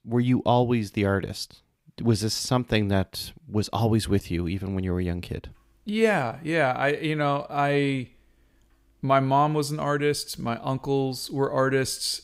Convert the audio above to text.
were you always the artist? Was this something that was always with you, even when you were a young kid? Yeah, yeah. I you know I. My mom was an artist. My uncles were artists.